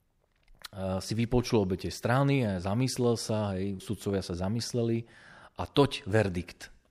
si vypočul obete strany, zamyslel sa, hej, sudcovia sa zamysleli a toť verdikt.